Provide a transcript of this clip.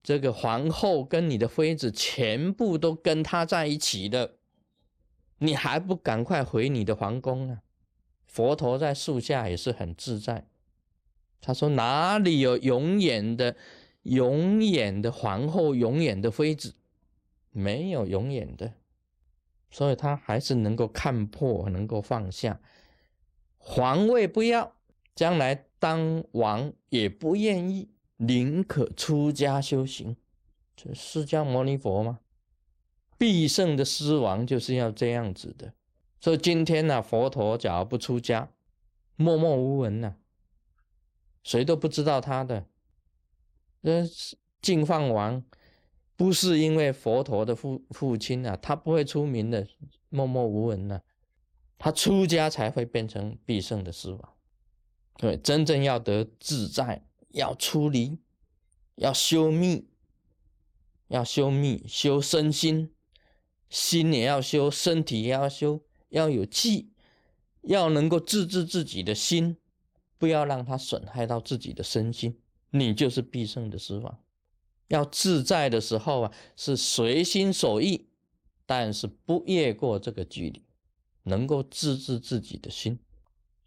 这个皇后跟你的妃子全部都跟他在一起的，你还不赶快回你的皇宫啊？佛陀在树下也是很自在。他说：“哪里有永远的、永远的皇后、永远的妃子？没有永远的，所以他还是能够看破，能够放下。皇位不要，将来当王也不愿意。”宁可出家修行，这释迦摩尼佛吗？必胜的狮王就是要这样子的。所以今天呢、啊，佛陀假如不出家，默默无闻呐、啊。谁都不知道他的。那净饭王不是因为佛陀的父父亲啊，他不会出名的，默默无闻呢、啊。他出家才会变成必胜的狮王。对，真正要得自在。要出离，要修密，要修密修身心，心也要修，身体也要修，要有气，要能够自制自己的心，不要让它损害到自己的身心。你就是必胜的施法。要自在的时候啊，是随心所欲，但是不越过这个距离，能够自制自己的心。